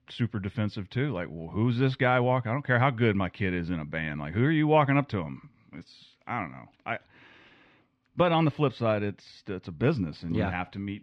super defensive too. Like, well, who's this guy walking? I don't care how good my kid is in a band. Like, who are you walking up to him? It's—I don't know. I. But on the flip side, it's—it's it's a business, and yeah. you have to meet